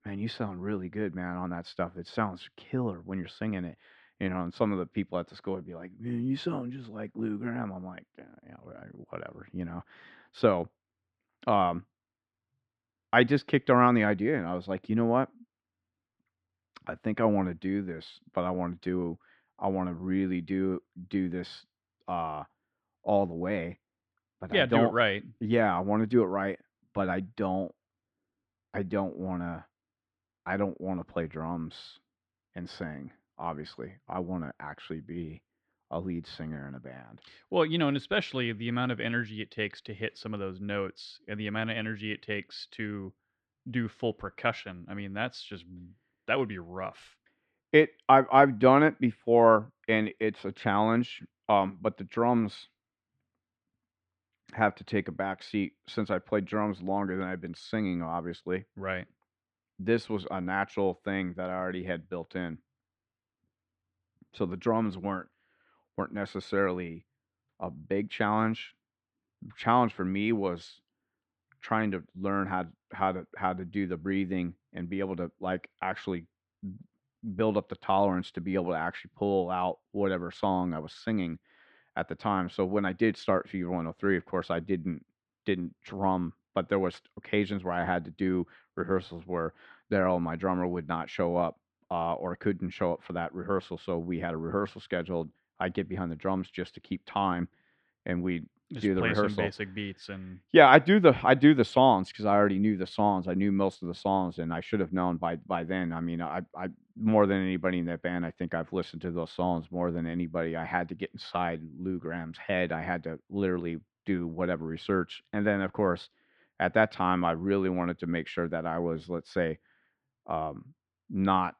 man, you sound really good, man, on that stuff. It sounds killer when you're singing it. You know, and some of the people at the school would be like, "Man, you sound just like Lou Graham. I'm like, "Yeah, yeah whatever." You know, so, um, I just kicked around the idea, and I was like, "You know what? I think I want to do this, but I want to do, I want to really do do this, uh, all the way." But yeah, I don't, do not right. Yeah, I want to do it right, but I don't, I don't want to, I don't want to play drums and sing obviously i want to actually be a lead singer in a band well you know and especially the amount of energy it takes to hit some of those notes and the amount of energy it takes to do full percussion i mean that's just that would be rough it i've, I've done it before and it's a challenge um, but the drums have to take a back seat since i played drums longer than i've been singing obviously right this was a natural thing that i already had built in so, the drums weren't, weren't necessarily a big challenge. The challenge for me was trying to learn how to, how, to, how to do the breathing and be able to like actually build up the tolerance to be able to actually pull out whatever song I was singing at the time. So, when I did start Fever 103, of course, I didn't, didn't drum, but there was occasions where I had to do rehearsals where Darryl, my drummer would not show up. Uh, or couldn't show up for that rehearsal so we had a rehearsal scheduled I'd get behind the drums just to keep time and we'd just do the rehearsal basic beats and yeah I do the I do the songs because I already knew the songs I knew most of the songs and I should have known by by then I mean I, I more than anybody in that band I think I've listened to those songs more than anybody I had to get inside Lou Graham's head I had to literally do whatever research and then of course at that time I really wanted to make sure that I was let's say um, not,